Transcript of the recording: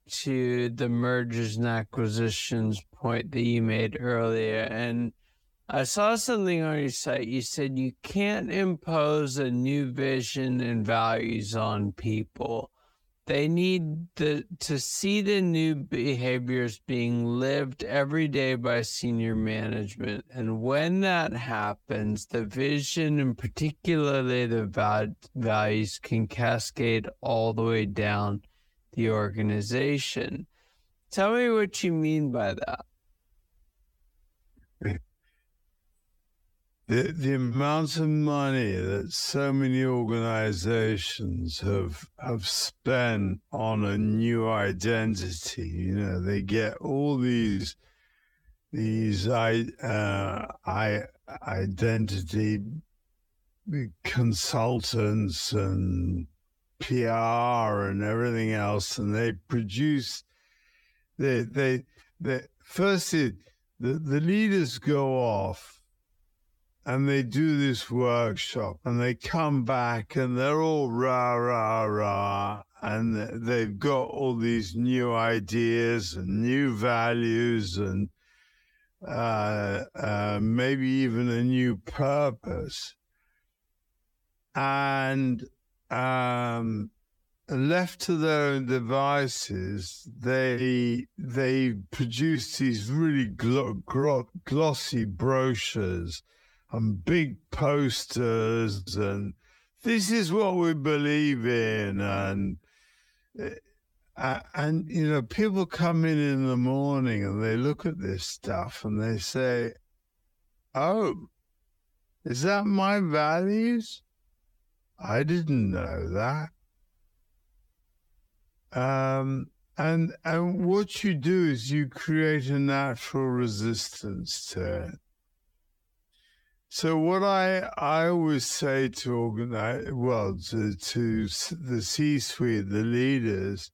to the mergers and acquisitions point that you made earlier. And I saw something on your site. You said you can't impose a new vision and values on people. They need the, to see the new behaviors being lived every day by senior management. And when that happens, the vision and particularly the values can cascade all the way down the organization. Tell me what you mean by that. The, the amount of money that so many organisations have, have spent on a new identity, you know, they get all these these uh, identity consultants and PR and everything else, and they produce. They they, they firstly the, the leaders go off and they do this workshop and they come back and they're all rah rah rah and they've got all these new ideas and new values and uh, uh, maybe even a new purpose and. um and left to their own devices, they they produce these really gl- gl- glossy brochures and big posters, and this is what we believe in. And and you know, people come in in the morning and they look at this stuff and they say, "Oh, is that my values? I didn't know that." Um, and and what you do is you create a natural resistance to it. So what I, I always say to organize well to to the C suite the leaders